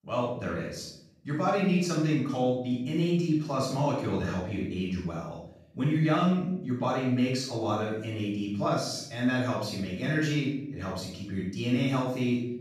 well there is your body needs something called the nad plus molecule to help you age well. When you're young, your body makes a lot of NAD+, and that helps you make energy, it helps you keep your DNA healthy,